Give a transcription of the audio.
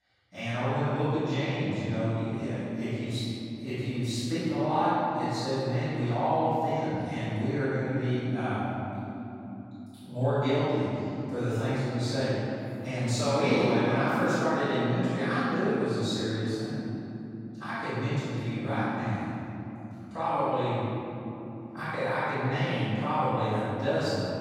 and over in the book of James, you know, if you if you speak a lot, it says, men, we all offend, and we are going to be um, more guilty for the things that we say. And so, anyway, when I first started in ministry, I knew it was a serious thing. I could mention to you right now, probably. I could, I could name probably a dozen